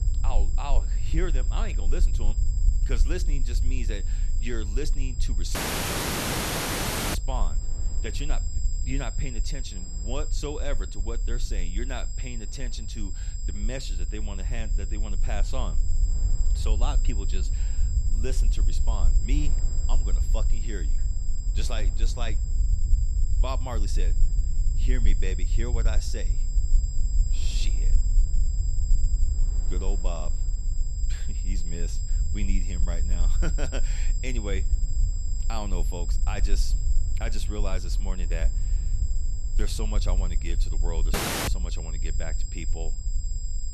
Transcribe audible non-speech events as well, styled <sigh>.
I'll. I'll hear them. I ain't gonna listen to them because listening just means that you're listening to respond that you're not you're not paying attention whatsoever to what they're saying. You're not paying attention to the message that they want to hand that they want to pass on. So a lot of people just listen to respond. Me, I'm going to fucking hear you. Just like just like Bob Marley said, "Hear me, baby. Hear what I say." Shit. Good old Bob. <laughs> He's missed. We need him right now. <laughs> anyway, I don't know, folks. I just I just realized this morning that there's so much I want to give to the world there's so much I want to give back to people